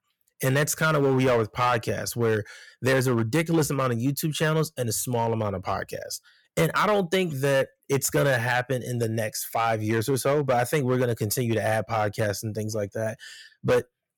and that's kind of where we are with podcasts where there's a ridiculous amount of youtube channels and a small amount of podcasts and I don't think that it's going to happen in the next five years or so, but I think we're going to continue to add podcasts and things like that. But